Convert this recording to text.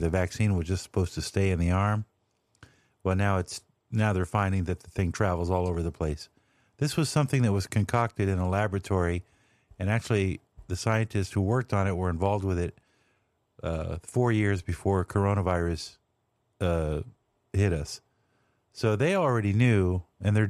vaccine was just supposed to stay in the arm well now it's now they're finding that the thing travels all over the place this was something that was concocted in a laboratory and actually the scientists who worked on it were involved with it uh, four years before coronavirus uh, hit us so they already knew and